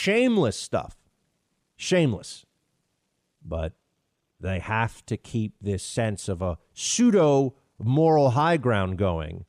Shameless stuff. Shameless. But they have to keep this sense of a pseudo moral high ground going.